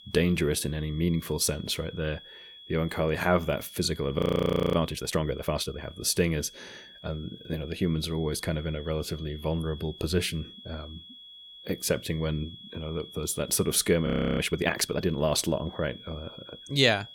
dangerous in any meaningful sense. Right there, the Oankali have that physical advantage. They're stronger. They're faster. They have the stingers, and you know the humans are always kind of in a relatively vulnerable position. Um, excepting when you know there's that sort of skirmish with the axe but that didn't last long right uh, yeah